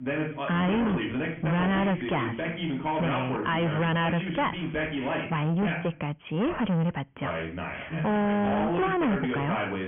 I've run out of gas. 네, I've run out of gas. 완료 시제까지 활용을 해봤죠. 어, 또 하나 해볼까요?